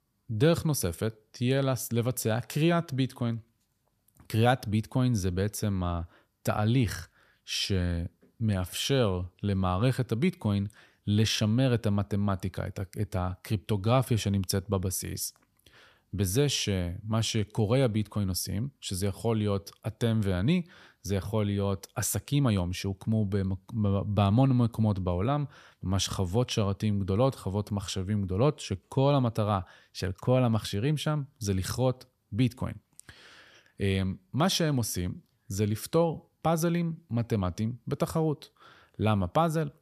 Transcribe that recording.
נוספת תהיה לת... לבצע קריאת ביטקוין. קריאת ביטקוין זה בעצם התהליך. שמאפשר למערכת הביטקוין לשמר את המתמטיקה, את הקריפטוגרפיה שנמצאת בבסיס. בזה שמה שקוראי הביטקוין עושים, שזה יכול להיות אתם ואני, זה יכול להיות עסקים היום שהוקמו במק... בהמון מקומות בעולם, ממש חוות שרתים גדולות, חוות מחשבים גדולות, שכל המטרה של כל המכשירים שם זה לכרות ביטקוין. מה שהם עושים זה לפתור... פאזלים מתמטיים בתחרות. למה פאזל?